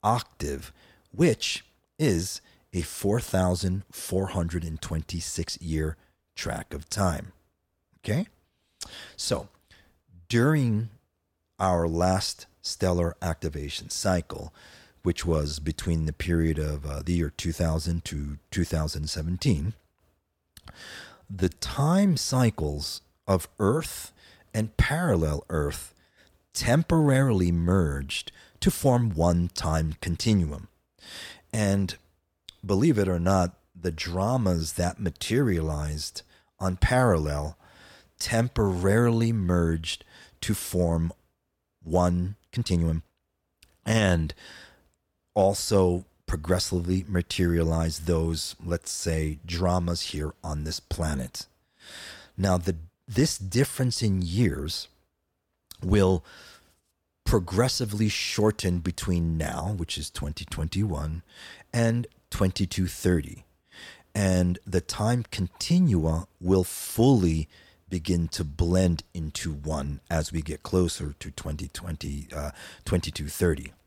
octave, which is a 4,426 year track of time. Okay, so during our last stellar activation cycle, which was between the period of uh, the year 2000 to 2017. The time cycles of Earth and parallel Earth temporarily merged to form one time continuum. And believe it or not, the dramas that materialized on parallel temporarily merged to form one continuum and also progressively materialize those let's say dramas here on this planet now the this difference in years will progressively shorten between now which is 2021 and 2230 and the time continua will fully begin to blend into one as we get closer to 2020 uh, 2230